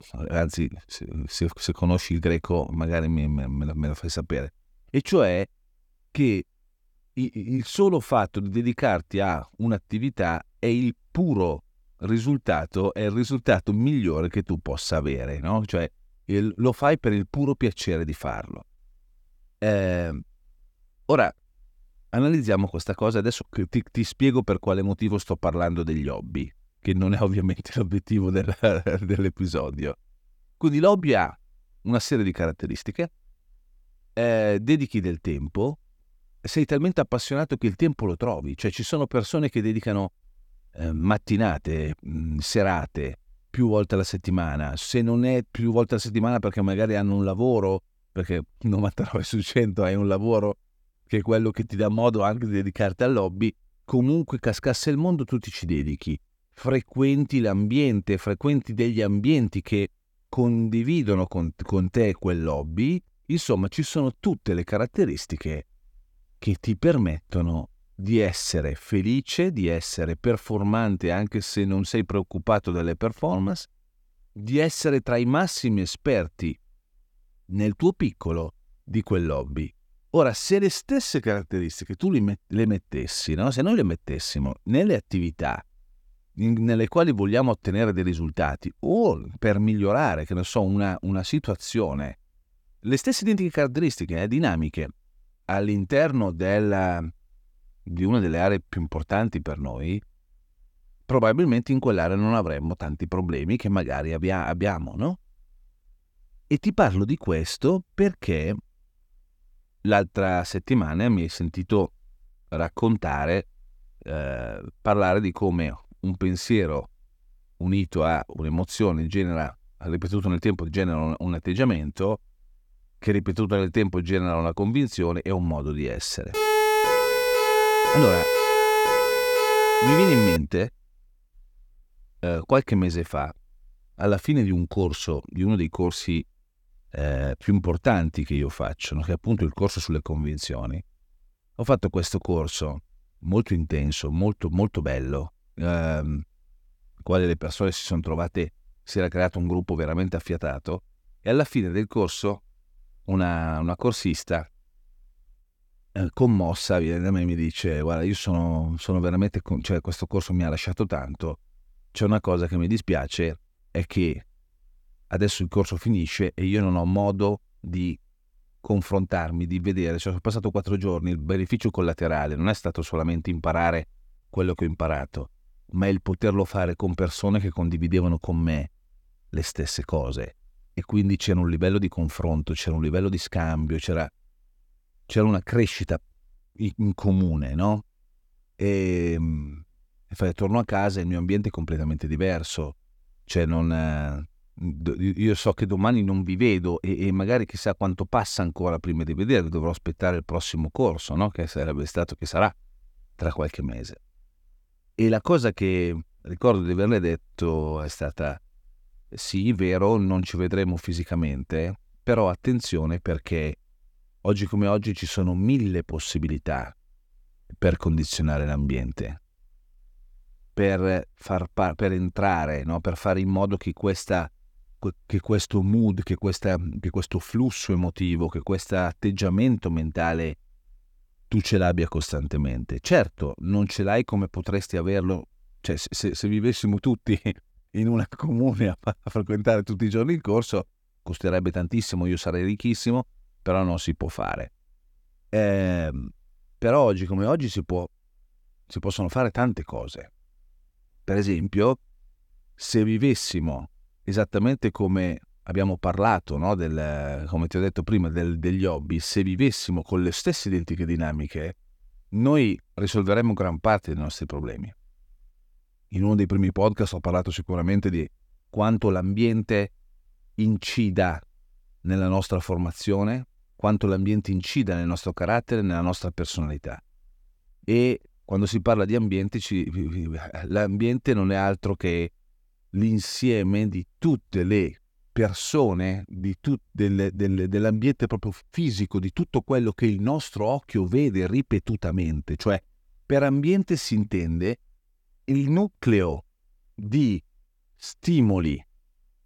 Anzi, se, se, se conosci il greco, magari me, me, me la fai sapere. E cioè che il solo fatto di dedicarti a un'attività è il puro risultato, è il risultato migliore che tu possa avere, no? Cioè, lo fai per il puro piacere di farlo. Eh, ora analizziamo questa cosa. Adesso ti, ti spiego per quale motivo sto parlando degli hobby, che non è ovviamente l'obiettivo dell'episodio. Quindi, l'hobby ha una serie di caratteristiche: eh, dedichi del tempo sei talmente appassionato che il tempo lo trovi cioè ci sono persone che dedicano eh, mattinate mh, serate, più volte alla settimana se non è più volte alla settimana perché magari hanno un lavoro perché 99 su 100 hai un lavoro che è quello che ti dà modo anche di dedicarti al lobby comunque cascasse il mondo tu ti ci dedichi frequenti l'ambiente frequenti degli ambienti che condividono con, con te quel lobby, insomma ci sono tutte le caratteristiche che ti permettono di essere felice, di essere performante anche se non sei preoccupato delle performance, di essere tra i massimi esperti nel tuo piccolo di quel lobby. Ora, se le stesse caratteristiche tu le mettessi, no? se noi le mettessimo nelle attività nelle quali vogliamo ottenere dei risultati o per migliorare, che ne so, una, una situazione, le stesse identiche caratteristiche eh, dinamiche, All'interno della, di una delle aree più importanti per noi, probabilmente in quell'area non avremmo tanti problemi che magari abbia, abbiamo, no? E ti parlo di questo perché l'altra settimana mi hai sentito raccontare, eh, parlare di come un pensiero unito a un'emozione in genera, ripetuto nel tempo, genera un atteggiamento che ripetuto nel tempo genera una convinzione e un modo di essere. Allora, mi viene in mente eh, qualche mese fa, alla fine di un corso, di uno dei corsi eh, più importanti che io faccio, no? che è appunto il corso sulle convinzioni, ho fatto questo corso molto intenso, molto molto bello, ehm, in quale le persone si sono trovate, si era creato un gruppo veramente affiatato e alla fine del corso, una, una corsista eh, commossa viene da me e mi dice guarda io sono, sono veramente, con... cioè questo corso mi ha lasciato tanto c'è una cosa che mi dispiace è che adesso il corso finisce e io non ho modo di confrontarmi, di vedere cioè sono passato quattro giorni il beneficio collaterale non è stato solamente imparare quello che ho imparato ma è il poterlo fare con persone che condividevano con me le stesse cose e quindi c'era un livello di confronto c'era un livello di scambio c'era, c'era una crescita in comune no? e, e torno a casa e il mio ambiente è completamente diverso cioè non io so che domani non vi vedo e, e magari chissà quanto passa ancora prima di vedervi, dovrò aspettare il prossimo corso no? che sarebbe stato, che sarà tra qualche mese e la cosa che ricordo di averle detto è stata sì, vero, non ci vedremo fisicamente, però attenzione perché oggi come oggi ci sono mille possibilità per condizionare l'ambiente, per, far par- per entrare, no? per fare in modo che, questa, che questo mood, che, questa, che questo flusso emotivo, che questo atteggiamento mentale tu ce l'abbia costantemente. Certo, non ce l'hai come potresti averlo cioè, se, se, se vivessimo tutti in una comune a frequentare tutti i giorni il corso costerebbe tantissimo io sarei ricchissimo però non si può fare eh, però oggi come oggi si può si possono fare tante cose per esempio se vivessimo esattamente come abbiamo parlato no del come ti ho detto prima del degli hobby se vivessimo con le stesse identiche dinamiche noi risolveremmo gran parte dei nostri problemi in uno dei primi podcast ho parlato sicuramente di quanto l'ambiente incida nella nostra formazione, quanto l'ambiente incida nel nostro carattere, nella nostra personalità. E quando si parla di ambiente, ci, l'ambiente non è altro che l'insieme di tutte le persone, di tu, delle, delle, dell'ambiente proprio fisico, di tutto quello che il nostro occhio vede ripetutamente. Cioè, per ambiente si intende... Il nucleo di stimoli